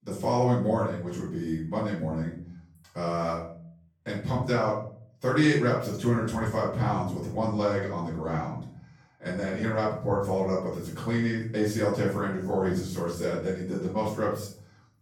the following morning, which would be Monday morning, uh, and pumped out 38 reps of 225 pounds with one leg on the ground. And then Ian Rappaport followed up with it's a clean ACL tear for Andrew Vorhees, a source said. Then he did the most reps.